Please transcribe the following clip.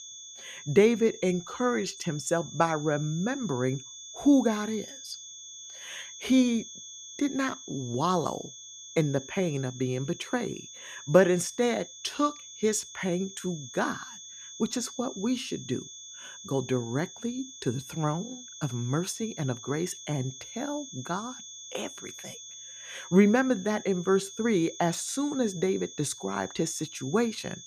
David encouraged himself by remembering who God is. He did not wallow in the pain of being betrayed, but instead took his pain to God, which is what we should do. Go directly to the throne of mercy and of grace and tell God everything. Remember that in verse three, as soon as David described his situation,